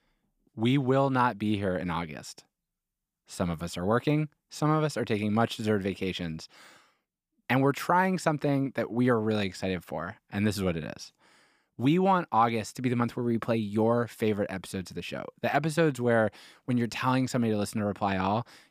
We will not be here in August. Some of us are working. Some of us are taking much deserved vacations. And we're trying something that we are really excited for. And this is what it is. We want August to be the month where we play your favorite episodes of the show. The episodes where, when you're telling somebody to listen to Reply All,